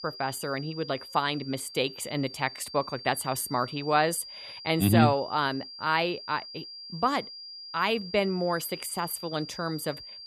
professor and he would like find mistakes in the textbook. Like that's how smart he was. And mm-hmm. so, um I I but I've been more successful in terms of